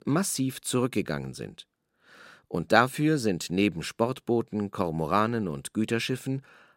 massiv zurückgegangen sind. Und dafür sind neben Sportbooten, Kormoranen und Güterschiffen